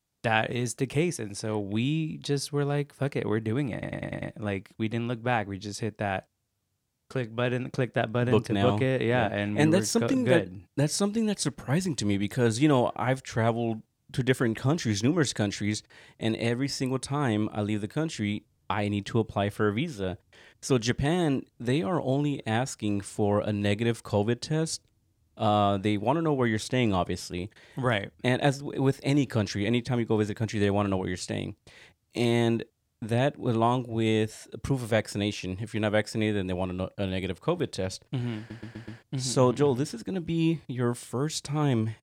that is the case. And so we just were like, fuck it, we're doing it. Like we didn't look back, we just hit that click button, click that button book to now. book it. Yeah. yeah. And, and that's, something co- good. That, that's something that's surprising to me because, you know, I've traveled to different countries, numerous countries, and every single time I leave the country, I need to apply for a visa. So Japan, they are only asking for a negative COVID test. Uh, they want to know where you're staying, obviously. Right. And as with any country, anytime you go visit a country, they want to know where you're staying. And that along with proof of vaccination if you're not vaccinated and they want a, no- a negative covid test. Mm-hmm, mm-hmm, so Joel, this is going to be your first time